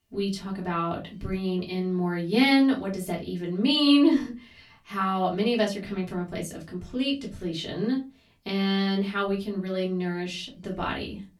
We talk about bringing in more yin. What does that even mean? How many of us are coming from a place of complete depletion, and how we can really nourish the body.